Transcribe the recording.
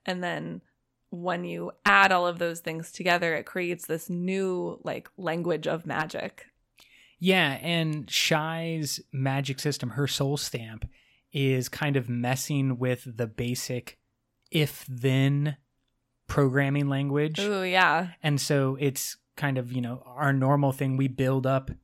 and then when you add all of those things together it creates this new like language of magic yeah and shy's magic system her soul stamp is kind of messing with the basic if then programming language oh yeah and so it's kind of you know our normal thing we build up